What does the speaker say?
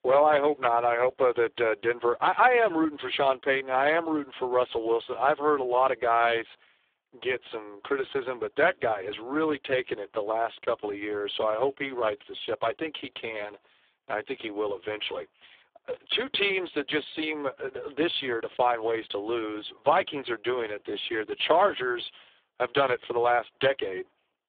Well, I hope not. I hope uh, that uh, Denver. I-, I am rooting for Sean Payton. I am rooting for Russell Wilson. I've heard a lot of guys get some criticism, but that guy has really taken it the last couple of years. So I hope he writes the ship. I think he can, and I think he will eventually. Two teams that just seem this year to find ways to lose. Vikings are doing it this year. The Chargers have done it for the last decade.